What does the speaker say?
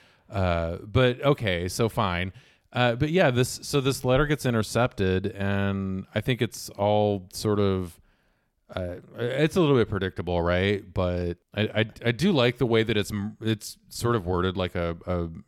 Uh, but okay so fine uh, but yeah this so this letter gets intercepted and i think it's all sort of uh, it's a little bit predictable right but I, I, I do like the way that it's it's sort of worded like a, a